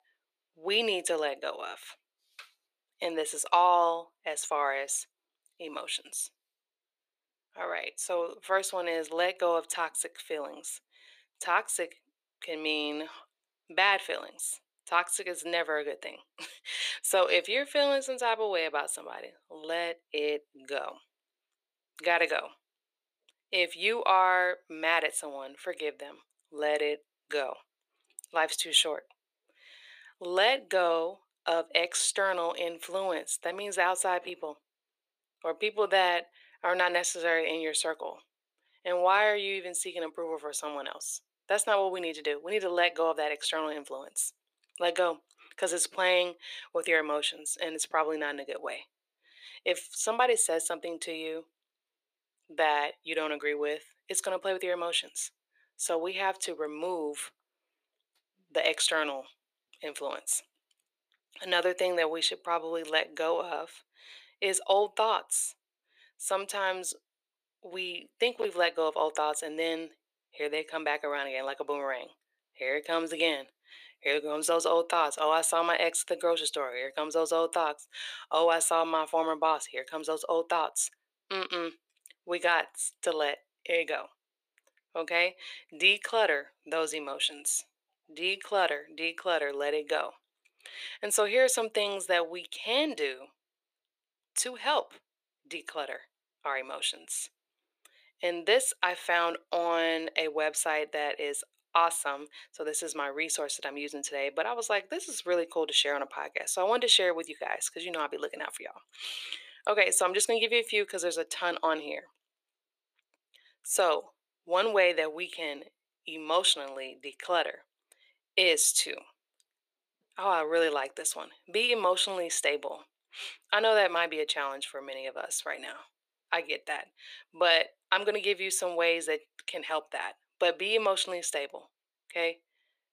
we need to let go of. And this is all as far as emotions. All right, so first one is let go of toxic feelings. Toxic can mean bad feelings. Toxic is never a good thing. so if you're feeling some type of way about somebody, let it go. Gotta go. If you are mad at someone, forgive them. Let it go. Life's too short. Let go of external influence. That means outside people or people that are not necessary in your circle. And why are you even seeking approval for someone else? That's not what we need to do. We need to let go of that external influence. Let go because it's playing with your emotions and it's probably not in a good way. If somebody says something to you that you don't agree with, it's going to play with your emotions. So we have to remove the external influence. Another thing that we should probably let go of is old thoughts. Sometimes we think we've let go of old thoughts and then here they come back around again, like a boomerang. Here it comes again. Here comes those old thoughts. Oh, I saw my ex at the grocery store. Here comes those old thoughts. Oh, I saw my former boss. Here comes those old thoughts. Mm-mm. We got to let it go. Okay? Declutter those emotions. Declutter, declutter, let it go. And so here are some things that we can do to help declutter our emotions. And this I found on a website that is awesome. So this is my resource that I'm using today, but I was like, this is really cool to share on a podcast. So I wanted to share it with you guys cuz you know I'll be looking out for y'all. Okay, so I'm just going to give you a few cuz there's a ton on here. So, one way that we can emotionally declutter is to Oh, I really like this one. Be emotionally stable. I know that might be a challenge for many of us right now. I get that. But I'm going to give you some ways that can help that. But be emotionally stable, okay.